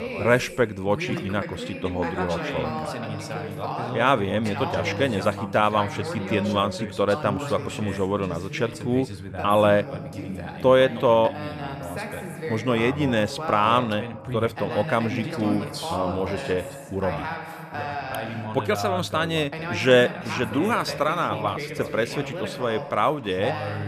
rešpekt voči inakosti toho druhého človeka. Ja viem, je to ťažké, nezachytávam všetky tie nuancy, ktoré tam sú, ako som už hovoril na začiatku, ale to je to možno jediné správne, ktoré v tom okamžiku môžete urobiť. Pokiaľ sa vám stane, že, že, druhá strana vás chce presvedčiť o svojej pravde